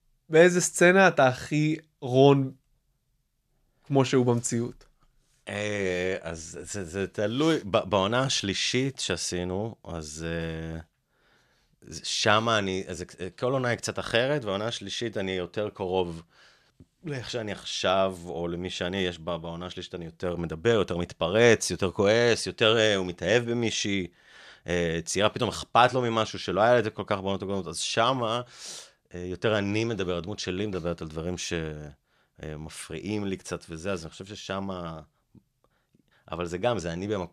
באיזה סצנה אתה הכי רון כמו שהוא במציאות? אה, אז זה, זה, זה תלוי, בעונה השלישית שעשינו, אז אה, שמה אני, איזה, כל עונה היא קצת אחרת, והעונה השלישית אני יותר קרוב. לאיך שאני עכשיו, או למי שאני יש בה, בעונה שלי שאני יותר מדבר, יותר מתפרץ, יותר כועס, יותר הוא מתאהב במישהי, צעירה פתאום אכפת לו ממשהו שלא היה לזה כל כך הרבה עונות אז שמה יותר אני מדבר, הדמות שלי מדברת על דברים שמפריעים לי קצת וזה, אז אני חושב ששמה... אבל זה גם, זה אני